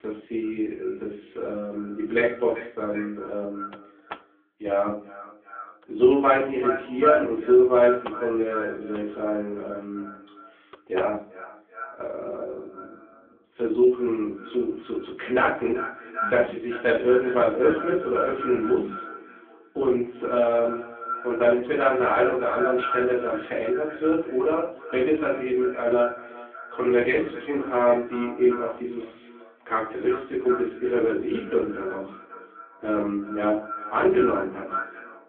dass sie dass, äh, die Blackbox dann, äh, ja, so weit irritieren und so weit im Grunde, wie soll ich sagen, ähm, ja, äh, versuchen zu, zu, zu knacken, mhm. dass sie sich dann irgendwann öffnet oder öffnen muss und, ähm, und dann entweder an der einen oder anderen Stelle dann verändert wird oder wenn wir es halt eben mit einer Konvergenz zu tun haben, die eben auch dieses Charakteristikum des Irreversiblen dann auch ähm, ja, angenommen hat